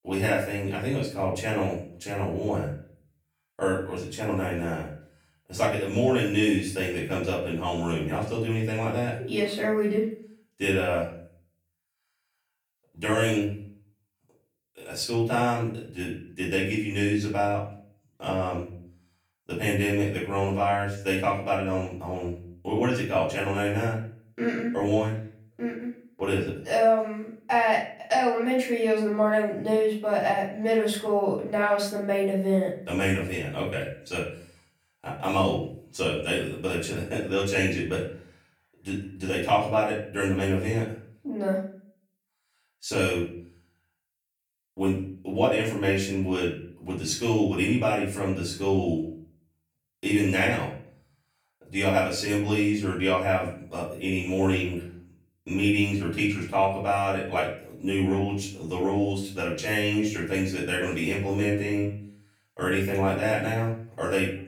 we had a thing i think it was called channel channel one or or is it channel 99 it's like a morning news thing that comes up in homeroom y'all still do anything like that yes sir we do did uh during school time did did they give you news about um the pandemic, the coronavirus. Do they talk about it on on what is it called? Channel ninety nine or one? Mm-mm. What is it? Um, at elementary, it was the morning news, but at middle school now it's the main event. The main event. Okay, so I'm old, so they but they will change it. But do do they talk about it during the main event? No. So when what information would would the school would anybody from the school even now do y'all have assemblies or do y'all have uh, any morning meetings or teachers talk about it like new rules the rules that have changed or things that they're going to be implementing or anything like that now or, are they,